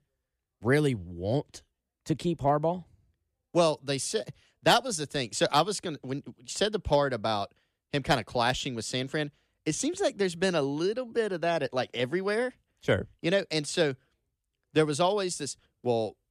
really want to keep harbaugh well they said that was the thing so i was gonna when you said the part about him kind of clashing with san fran it seems like there's been a little bit of that at like everywhere sure you know and so there was always this well